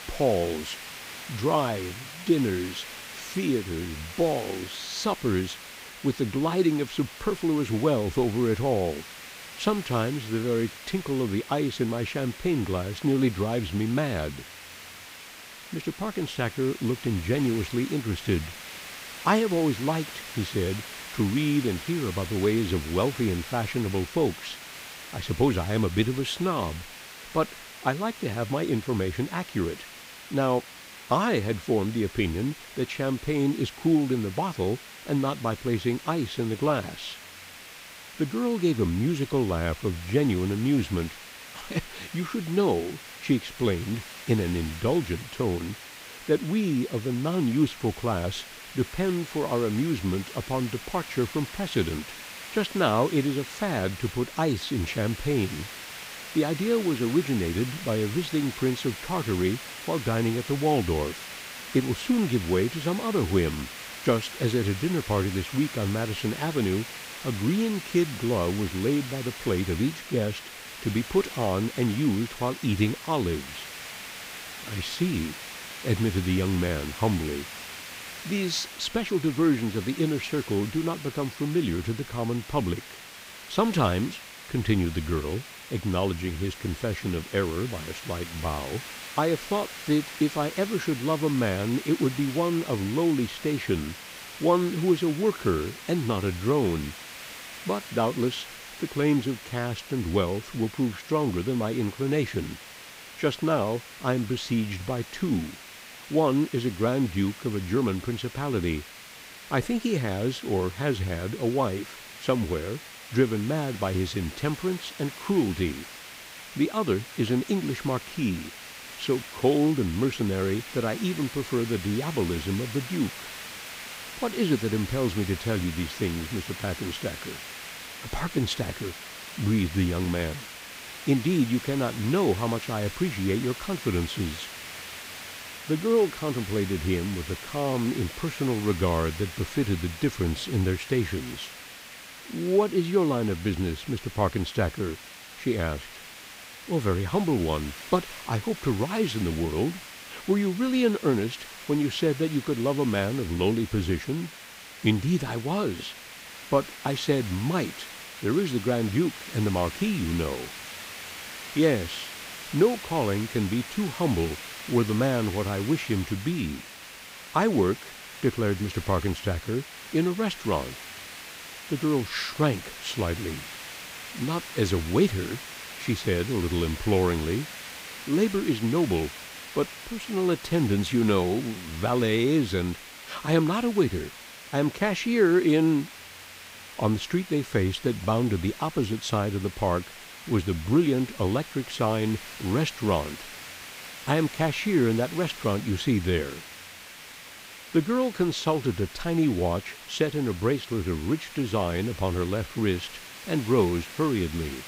palls drives dinners theatres balls suppers with the gliding of superfluous wealth over it all sometimes the very tinkle of the ice in my champagne glass nearly drives me mad mr parkinsacker looked ingenuously interested i have always liked he said to read and hear about the ways of wealthy and fashionable folks i suppose i am a bit of a snob but i like to have my information accurate now I had formed the opinion that champagne is cooled in the bottle and not by placing ice in the glass." The girl gave a musical laugh of genuine amusement. "You should know," she explained, in an indulgent tone, "that we of the non useful class depend for our amusement upon departure from precedent. Just now it is a fad to put ice in champagne. The idea was originated by a visiting prince of Tartary while dining at the Waldorf. It will soon give way to some other whim. Just as at a dinner party this week on Madison Avenue, a green kid glove was laid by the plate of each guest to be put on and used while eating olives. I see, admitted the young man humbly. These special diversions of the inner circle do not become familiar to the common public. Sometimes, continued the girl, Acknowledging his confession of error by a slight bow, I have thought that if I ever should love a man it would be one of lowly station, one who is a worker and not a drone. But, doubtless, the claims of caste and wealth will prove stronger than my inclination. Just now I am besieged by two. One is a grand duke of a German principality. I think he has, or has had, a wife, somewhere. Driven mad by his intemperance and cruelty. The other is an English Marquis, so cold and mercenary that I even prefer the diabolism of the Duke. What is it that impels me to tell you these things, Mr. Pakenstacker? Parkinstacker, breathed the young man. Indeed, you cannot know how much I appreciate your confidences. The girl contemplated him with the calm, impersonal regard that befitted the difference in their stations. What is your line of business, Mr. Parkinstacker? she asked. A oh, very humble one, but I hope to rise in the world. Were you really in earnest when you said that you could love a man of lowly position? Indeed I was. But I said might. There is the Grand Duke and the Marquis, you know. Yes, no calling can be too humble were the man what I wish him to be. I work, declared Mr. Parkinstacker, in a restaurant the girl shrank slightly not as a waiter she said a little imploringly labor is noble but personal attendance you know valets and i am not a waiter i am cashier in on the street they faced that bounded the opposite side of the park was the brilliant electric sign restaurant i am cashier in that restaurant you see there the girl consulted a tiny watch set in a bracelet of rich design upon her left wrist and rose hurriedly